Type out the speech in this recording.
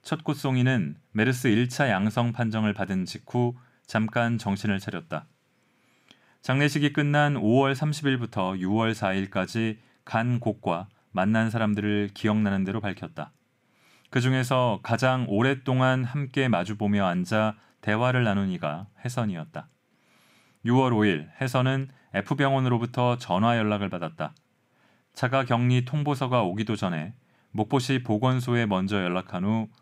첫 꽃송이는 메르스 1차 양성 판정을 받은 직후 잠깐 정신을 차렸다. 장례식이 끝난 5월 30일부터 6월 4일까지 간 곳과 만난 사람들을 기억나는 대로 밝혔다. 그 중에서 가장 오랫동안 함께 마주보며 앉아 대화를 나눈 이가 해선이었다 6월 5일 해선은 F병원으로부터 전화 연락을 받았다. 자가격리 통보서가 오기도 전에 목포시 보건소에 먼저 연락한 후